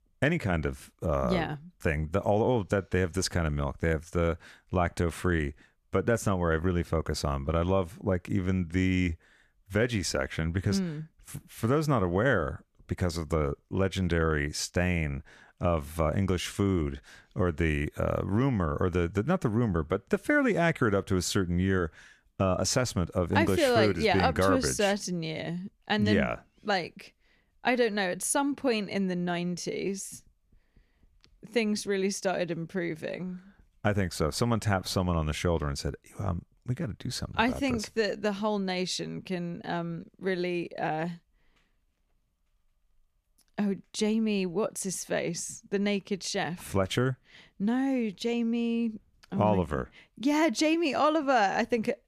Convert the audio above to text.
Any kind of uh, thing. Oh, that they have this kind of milk. They have the lacto-free, but that's not where I really focus on. But I love like even the veggie section because, Mm. for those not aware, because of the legendary stain of uh, English food or the uh, rumor or the the, not the rumor but the fairly accurate up to a certain year uh, assessment of English food is being garbage up to a certain year and then like. I don't know. At some point in the nineties, things really started improving. I think so. Someone tapped someone on the shoulder and said, "Um, we got to do something." About I think this. that the whole nation can, um, really. Uh... Oh, Jamie, what's his face? The naked chef. Fletcher. No, Jamie. Oh Oliver, yeah, Jamie Oliver. I think